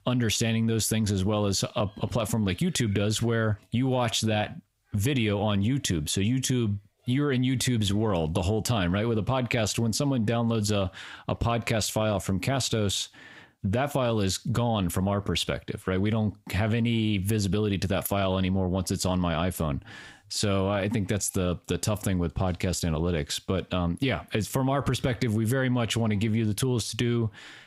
understanding those things as well as a, a platform like YouTube does, where you watch that video on YouTube. So YouTube, you're in YouTube's world the whole time, right? With a podcast, when someone downloads a a podcast file from Castos. That file is gone from our perspective, right? We don't have any visibility to that file anymore once it's on my iPhone. So I think that's the the tough thing with podcast analytics. But um, yeah, from our perspective, we very much want to give you the tools to do